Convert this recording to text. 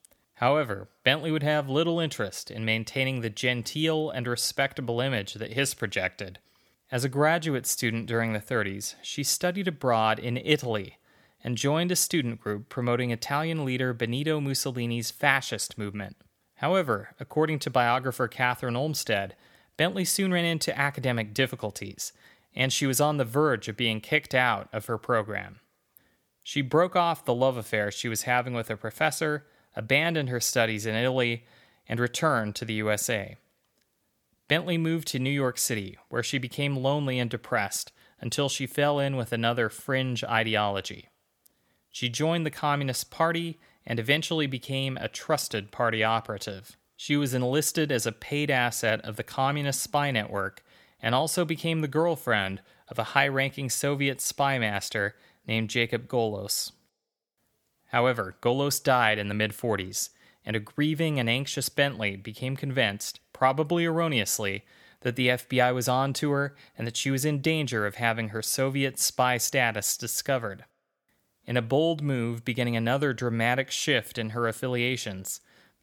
However, Bentley would have little interest in maintaining the genteel and respectable image that Hiss projected. As a graduate student during the 30s, she studied abroad in Italy and joined a student group promoting Italian leader Benito Mussolini's fascist movement. However, according to biographer Catherine Olmsted, Bentley soon ran into academic difficulties, and she was on the verge of being kicked out of her program. She broke off the love affair she was having with a professor, abandoned her studies in Italy, and returned to the USA. Bentley moved to New York City where she became lonely and depressed until she fell in with another fringe ideology. She joined the Communist Party and eventually became a trusted party operative. She was enlisted as a paid asset of the Communist spy network and also became the girlfriend of a high-ranking Soviet spy master named Jacob Golos. However, Golos died in the mid-40s and a grieving and anxious Bentley became convinced Probably erroneously, that the FBI was on to her and that she was in danger of having her Soviet spy status discovered. In a bold move beginning another dramatic shift in her affiliations,